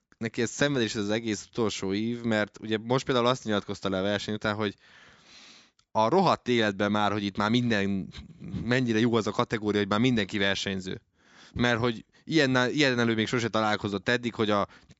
neki ez szenvedés az egész utolsó év, mert ugye most például azt nyilatkozta le a verseny után, hogy a rohadt életben már, hogy itt már minden, mennyire jó az a kategória, hogy már mindenki versenyző. Mert hogy ilyen, ilyen elő még sose találkozott eddig, hogy a